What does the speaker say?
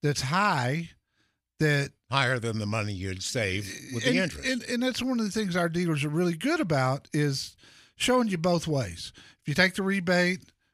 that's high that Higher than the money you'd save with and, the interest, and, and that's one of the things our dealers are really good about is showing you both ways. If you take the rebate,